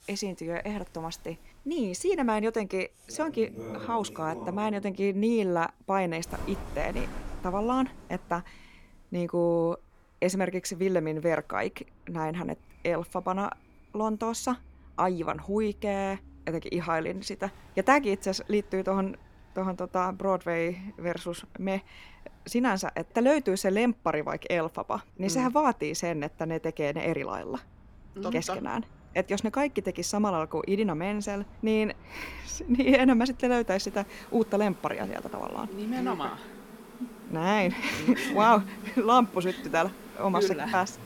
esiintyjä ehdottomasti. Niin, siinä mä en jotenkin, se onkin hauskaa, että mä en jotenkin niillä paineista itteeni tavallaan, että niin kuin, Esimerkiksi Villemin Verkaik, näin hänet Elfabana Lontoossa, aivan huikee, jotenkin ihailin sitä. Ja tämäkin itse asiassa liittyy tuohon, tuohon tota Broadway versus Me sinänsä, että löytyy se lempari vaikka elfapa, niin mm. sehän vaatii sen, että ne tekee ne eri lailla keskenään. Totta. Että jos ne kaikki tekisi samalla idinamensel, kuin Idina Menzel, niin, niin enemmän sitten löytäisi sitä uutta lempparia sieltä tavallaan. Nimenomaan. Näin. Wow, lamppu sytty täällä omassa päässä.